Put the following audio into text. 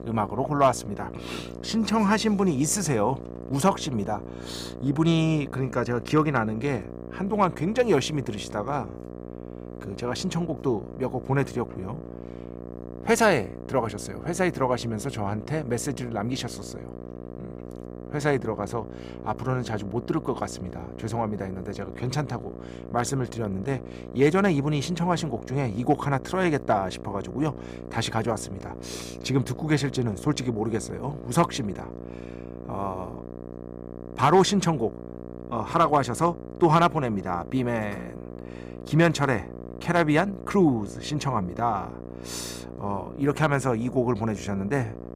음악으로 골라왔습니다. 신청하신 분이 있으세요. 우석 씨입니다. 이분이 그러니까 제가 기억이 나는 게 한동안 굉장히 열심히 들으시다가 그 제가 신청곡도 몇곡 보내드렸고요. 회사에 들어가셨어요. 회사에 들어가시면서 저한테 메시지를 남기셨었어요. 회사에 들어가서 앞으로는 자주 못 들을 것 같습니다. 죄송합니다 했는데 제가 괜찮다고 말씀을 드렸는데 예전에 이분이 신청하신 곡 중에 이곡 하나 틀어야겠다 싶어가지고요. 다시 가져왔습니다. 지금 듣고 계실지는 솔직히 모르겠어요. 우석씨입니다. 어, 바로 신청곡 하라고 하셔서 또 하나 보냅니다. 비맨 김현철의 캐라비안 크루즈 신청합니다. 어, 이렇게 하면서 이 곡을 보내주셨는데